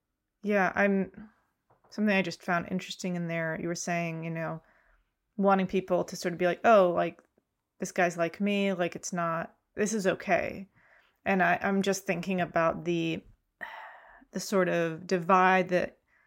yeah, I'm something i just found interesting in there you were saying you know wanting people to sort of be like oh like this guy's like me like it's not this is okay and I, i'm just thinking about the the sort of divide that